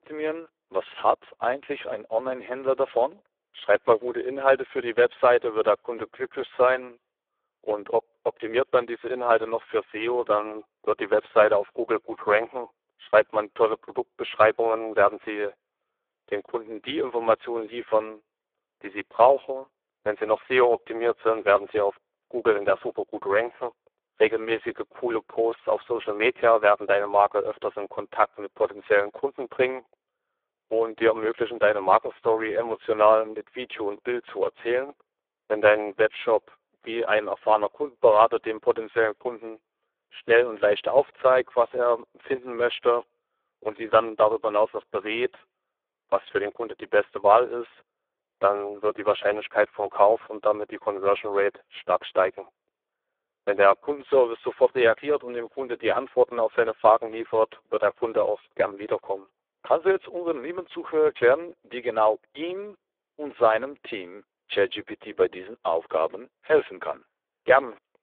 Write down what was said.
Was hat eigentlich ein Online-Händler davon? Schreibt man gute Inhalte für die Webseite, wird der Kunde glücklich sein? Und ob optimiert man diese Inhalte noch für SEO, dann wird die Webseite auf Google gut ranken? Schreibt man tolle Produktbeschreibungen, werden sie den Kunden die Informationen liefern, die sie brauchen? Wenn sie noch SEO-optimiert sind, werden sie auf Google in der Super gut ranken. Regelmäßige coole Posts auf Social Media werden deine Marke öfters in Kontakt mit potenziellen Kunden bringen und dir ermöglichen, deine Markenstory emotional mit Video und Bild zu erzählen. Wenn dein Webshop wie ein erfahrener Kundenberater den potenziellen Kunden schnell und leicht aufzeigt, was er finden möchte und ihn dann darüber hinaus noch berät, was für den Kunden die beste Wahl ist dann wird die Wahrscheinlichkeit vom Kauf und damit die Conversion Rate stark steigen. Wenn der Kundenservice sofort reagiert und dem Kunde die Antworten auf seine Fragen liefert, wird der Kunde oft gern wiederkommen. Kannst du jetzt unseren lieben Zuhörer erklären, wie genau ihm und seinem Team ChatGPT bei diesen Aufgaben helfen kann? Gern.